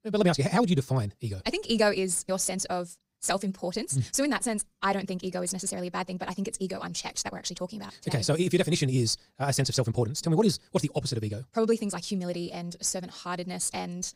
but let me ask you how would you define ego i think ego is your sense of self-importance mm. so in that sense i don't think ego is necessarily a bad thing but i think it's ego unchecked that we're actually talking about today. okay so if your definition is uh, a sense of self-importance tell me what is what's the opposite of ego probably things like humility and servant heartedness and